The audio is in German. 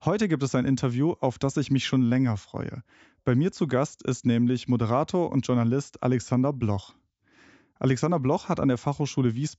Heute gibt es ein Interview, auf das ich mich schon länger freue. Bei mir zu Gast ist nämlich Moderator und Journalist Alexander Bloch. Alexander Bloch hat an der Fachhochschule